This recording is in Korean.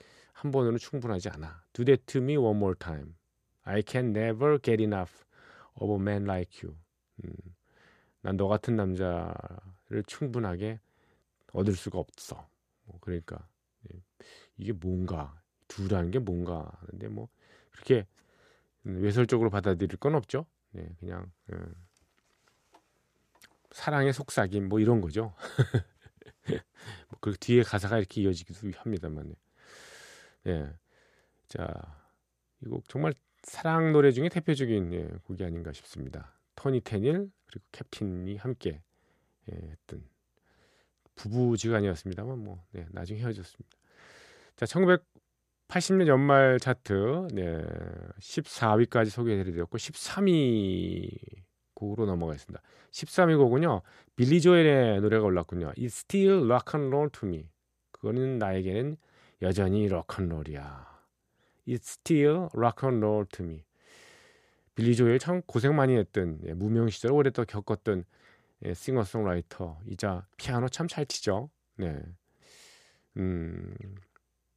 한 번으로 충분하지 않아 Do that to me one more time I can never get enough Of a man like you 음. 난너 같은 남자를 충분하게 얻을 수가 없어 그러니까 이게 뭔가 두라는 게 뭔가 그는데뭐 그렇게 외설적으로 받아들일 건 없죠. 그냥 사랑의 속삭임 뭐 이런 거죠. 그리고 뒤에 가사가 이렇게 이어지기도 합니다만요. 예, 네. 자이곡 정말 사랑 노래 중에 대표적인 곡이 아닌가 싶습니다. 터니 테닐 그리고 캡틴이 함께 네, 했던. 부부지가 아니었습니다만 뭐. 네. 나중에 헤어졌습니다. 자, 1980년 연말 차트. 네. 14위까지 소개해 드렸고 13위로 곡으넘어가겠습니다 13위 곡은요. 빌리 조엘의 노래가 올랐군요 It's Still Rock and Roll to Me. 그거는 나에게는 여전히 록앤롤이야. It's Still Rock and Roll to Me. 빌리 조엘 참 고생 많이 했던 예, 네, 무명 시절 오래 더 겪었던 에 예, 싱어송라이터 이자 피아노 참잘 치죠. 네, 음